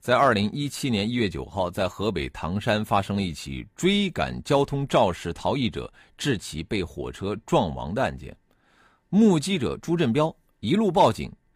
在二零一七年一月九号，在河北唐山发生了一起追赶交通肇事逃逸者，致其被火车撞亡的案件。目击者朱振彪一路报警